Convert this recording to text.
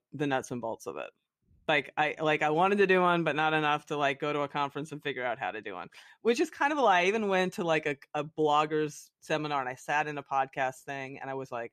the nuts and bolts of it. Like I, like I wanted to do one, but not enough to like go to a conference and figure out how to do one, which is kind of a lie. I even went to like a, a bloggers seminar and I sat in a podcast thing and I was